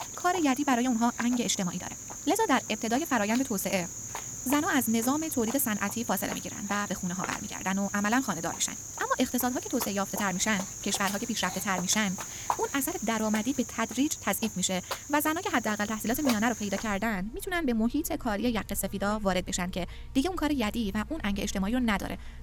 کار یدی برای اونها انگ اجتماعی داره لذا در ابتدای فرایند توسعه زنها از نظام تولید صنعتی فاصله میگیرن و به خونه ها برمیگردن و عملا خانه دار میشن اما اقتصادها که توسعه یافته تر میشن کشورها که پیشرفته تر میشن اون اثر درآمدی به تدریج تضعیف میشه و زنها که حداقل تحصیلات میانه رو پیدا کردن میتونن به محیط کاری یقه سفیدا وارد بشن که دیگه اون کار یدی و اون انگ اجتماعی رو نداره